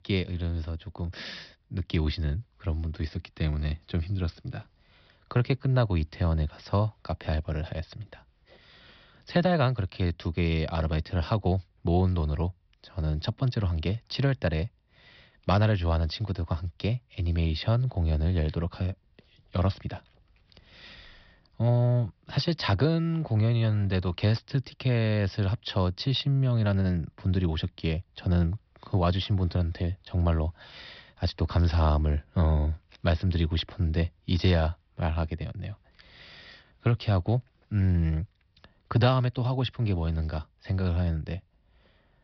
이러면서 조금 늦게 오시는 그런 분도 있었기 때문에 좀 힘들었습니다. 그렇게 끝나고 이태원에 가서 카페 알바를 하였습니다. 세 달간 그렇게 두 개의 아르바이트를 하고 모은 돈으로 저는 첫 번째로 한게 7월 달에 만화를 좋아하는 친구들과 함께 애니메이션 공연을 열도록 하, 열었습니다. 어, 사실 작은 공연이었는데도 게스트 티켓을 합쳐 70명이라는 분들이 오셨기에 저는 그 와주신 분들한테 정말로 아직도 감사함을 어, 말씀드리고 싶었는데 이제야 말하게 되었네요. 그렇게 하고 음그 다음에 또 하고 싶은 게 뭐였는가 생각을 하는데